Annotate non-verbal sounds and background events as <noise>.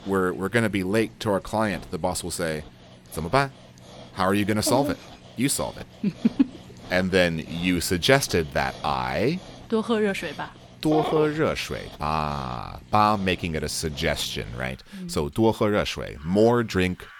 we're we're gonna be late to our client the boss will say 怎么办? how are you gonna solve it you solve it <laughs> and then you suggested that I 多喝热水吧.多喝热水吧. Ba making it a suggestion right mm-hmm. so, 多喝热水, more drink